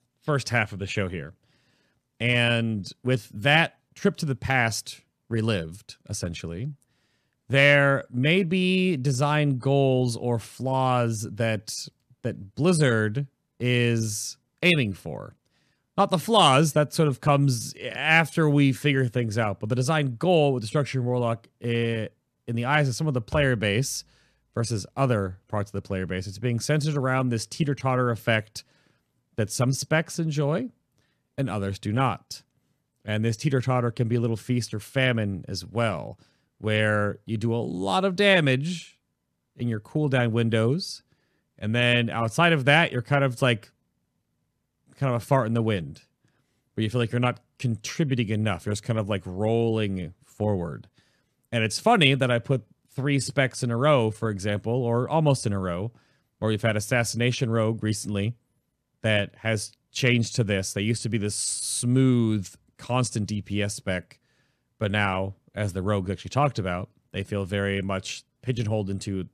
first half of the show here, and with that trip to the past, relived essentially there may be design goals or flaws that that blizzard is aiming for not the flaws that sort of comes after we figure things out but the design goal with the structure warlock in the eyes of some of the player base versus other parts of the player base it's being centered around this teeter-totter effect that some specs enjoy and others do not and this teeter-totter can be a little feast or famine as well where you do a lot of damage in your cooldown windows and then outside of that you're kind of like kind of a fart in the wind where you feel like you're not contributing enough you're just kind of like rolling forward and it's funny that i put three specs in a row for example or almost in a row or you've had assassination rogue recently that has changed to this they used to be this smooth constant dps spec but now, as the rogues actually talked about, they feel very much pigeonholed into